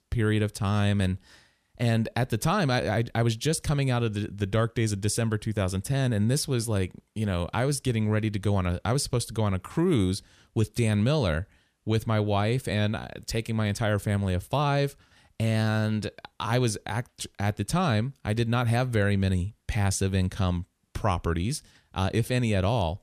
period of time and and at the time, I, I I was just coming out of the, the dark days of December 2010, and this was like, you know, I was getting ready to go on a, I was supposed to go on a cruise with Dan Miller, with my wife, and taking my entire family of five, and I was, act, at the time, I did not have very many passive income properties, uh, if any at all.